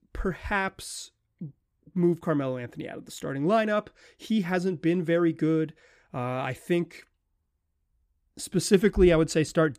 Perhaps move Carmelo Anthony out of the starting lineup. He hasn't been very good. Uh, I think specifically, I would say start